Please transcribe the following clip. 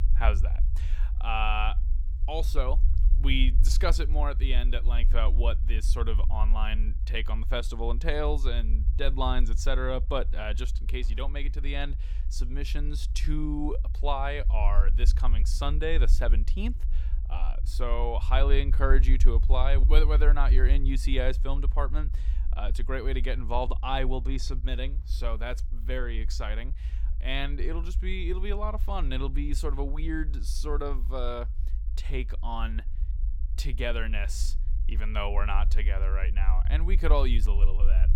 how's that uh, also we discuss it more at the end, at length, about what this sort of online take on the festival entails and deadlines, etc. But uh, just in case you don't make it to the end, submissions to apply are this coming Sunday, the seventeenth. Uh, so highly encourage you to apply, whether, whether or not you're in UCI's film department. Uh, it's a great way to get involved. I will be submitting, so that's very exciting, and it'll just be it'll be a lot of fun. It'll be sort of a weird sort of uh, take on. Togetherness, even though we're not together right now, and we could all use a little of that.